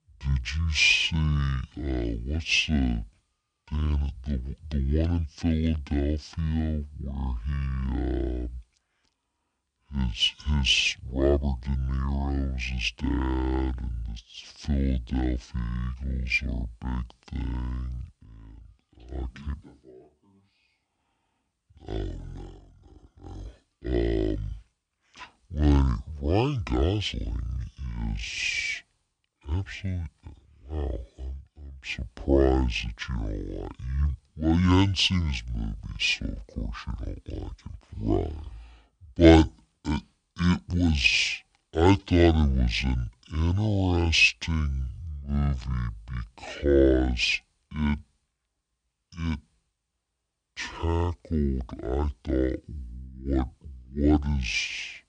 Did you see uh, what's the Dan the the one in Philadelphia where he uh, his his Robert De Niro is his dad and the Philadelphia Eagles are a big thing and uh, Did I can't, the oh yeah. no no no um, Well, anyway, Ryan Gosling is absolutely wow I'm I'm surprised that you don't like you well you hadn't seen his movies so of course you don't like him right but it was i thought it was an interesting movie because it it tackled i thought what what is